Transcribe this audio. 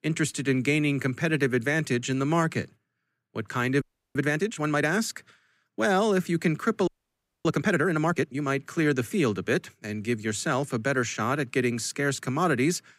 interested in gaining competitive advantage in the market what kind of advantage one might ask well if you can cripple a competitor in a market you might clear the field a bit and give yourself a better shot at getting scarce commodities